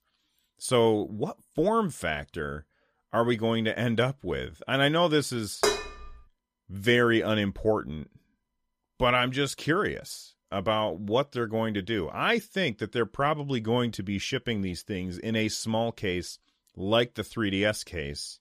So what form factor are we going to end up with? And I know this is very unimportant, but I'm just curious. About what they're going to do. I think that they're probably going to be shipping these things in a small case like the 3DS case.